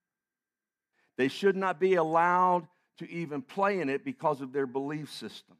They should not be allowed to even play in it because of their belief